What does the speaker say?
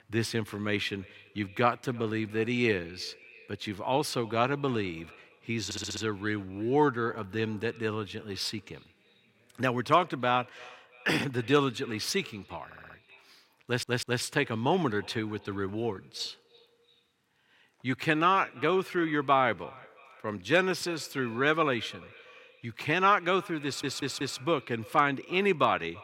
this information you've got to believe that he is but you've also gotta believe he's a rewarder of them that diligently seek him now we talked about the diligently seeking part let's take a moment or two with the rewards you cannot go through your bible from genesis through revelation you cannot go through this book and find anybody